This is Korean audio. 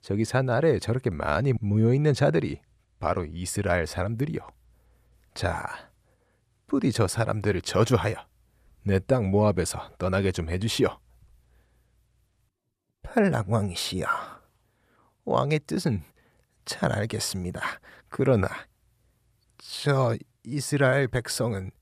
저기 산 아래 저렇게 많이 모여 있는 자들이 바로 이스라엘 사람들이오. 자, 부디 저 사람들을 저주하여 내땅 모압에서 떠나게 좀 해주시오. 발락 왕이시여. 왕의 뜻은 잘 알겠습니다. 그러나 저 이스라엘 백성은